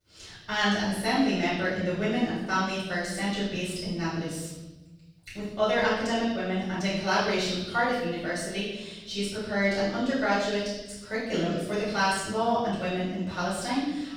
and an assembly member in the Women and Family Affairs Centre based in Nablus with other academic women and in collaboration with Cardiff University she has prepared an undergraduate curriculum for the class law and women in Palestine